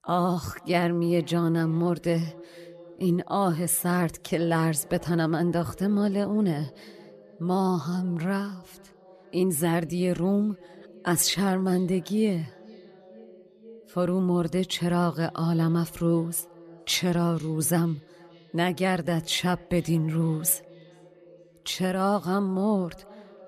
آخ گرمی جانم مرده این آه سرد که لرز به تنم انداخته مال اونه ما هم رفت این زردی روم از شرمندگیه فرو مرده چراغ عالم افروز چرا روزم نگردد شب بدین روز چراغم مرد